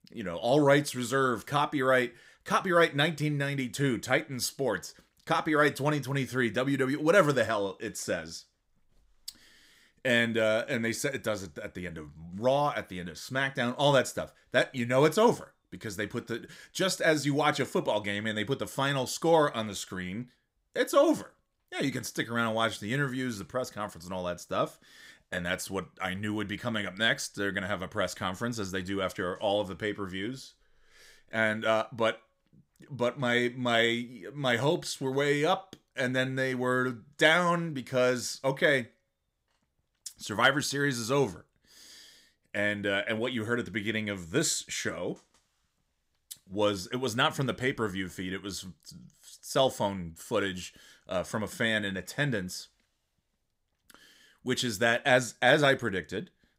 you know all rights reserved copyright copyright 1992 titan sports copyright 2023 ww whatever the hell it says and, uh, and they said it does it at the end of Raw, at the end of SmackDown, all that stuff. That you know it's over because they put the just as you watch a football game and they put the final score on the screen, it's over. Yeah, you can stick around and watch the interviews, the press conference, and all that stuff. And that's what I knew would be coming up next. They're going to have a press conference as they do after all of the pay per views. And uh, but but my my my hopes were way up, and then they were down because okay. Survivor Series is over, and uh, and what you heard at the beginning of this show was it was not from the pay per view feed; it was cell phone footage uh, from a fan in attendance. Which is that as as I predicted,